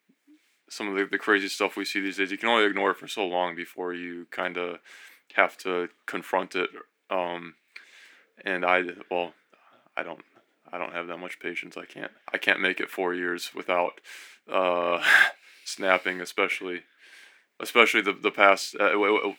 some of the, the crazy stuff we see these days you can only ignore it for so long before you kinda have to confront it um and i well i don't i don't have that much patience i can't i can't make it 4 years without uh snapping especially especially the the past